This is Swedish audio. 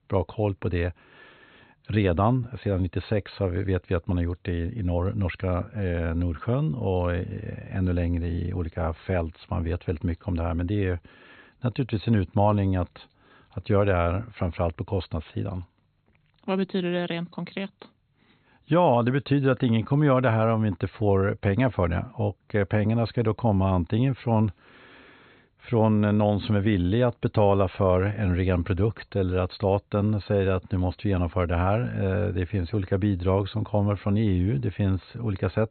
bra koll på det redan. Sedan 96 vet vi att man har gjort det i, i norr, norska eh, Nordsjön och eh, ännu längre i olika fält. Så man vet väldigt mycket om det här. Men det är, Naturligtvis en utmaning att, att göra det här, framförallt på kostnadssidan. Vad betyder det rent konkret? Ja, Det betyder att ingen kommer göra det här om vi inte får pengar för det. Och, eh, pengarna ska då komma antingen från, från någon som är villig att betala för en ren produkt eller att staten säger att nu måste vi genomföra det här. Eh, det finns olika bidrag som kommer från EU. Det finns olika